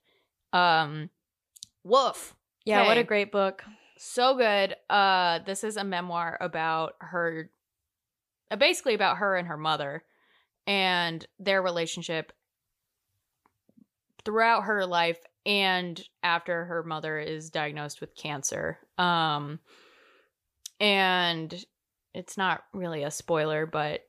Um, woof. Yeah. Okay. What a great book. So good. Uh, this is a memoir about her, uh, basically about her and her mother and their relationship throughout her life and after her mother is diagnosed with cancer. Um, and it's not really a spoiler, but